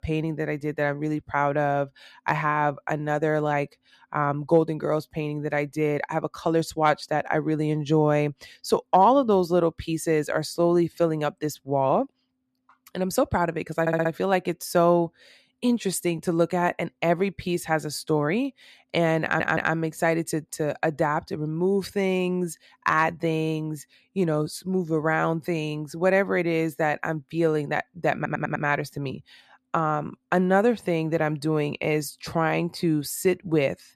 painting that I did that I'm really proud of. I have another like um golden girls painting that I did. I have a color swatch that I really enjoy. So all of those little pieces are slowly filling up this wall. And I'm so proud of it because I feel like it's so interesting to look at and every piece has a story and i'm excited to, to adapt and remove things add things you know move around things whatever it is that i'm feeling that that matters to me um, another thing that i'm doing is trying to sit with